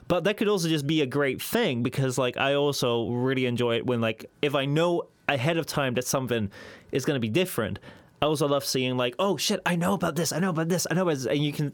But that could also just be a great thing because like I also really enjoy it when like if I know ahead of time that something is gonna be different, I also love seeing like, oh shit, I know about this, I know about this, I know about this, and you can